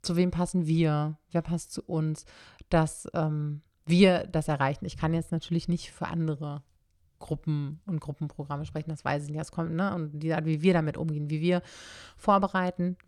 zu wem passen wir? Wer passt zu uns? Dass ähm, wir das erreichen. Ich kann jetzt natürlich nicht für andere Gruppen und Gruppenprogramme sprechen, das weiß ich nicht, es kommt, ne? Und die Art, wie wir damit umgehen, wie wir vorbereiten,